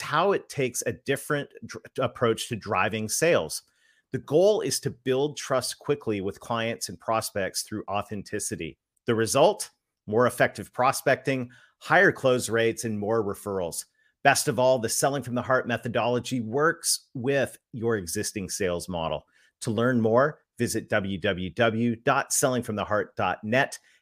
how it takes a different dr- approach to driving sales. The goal is to build trust quickly with clients and prospects through authenticity. The result? More effective prospecting, higher close rates, and more referrals. Best of all, the Selling from the Heart methodology works with your existing sales model. To learn more, visit www.sellingfromtheheart.net.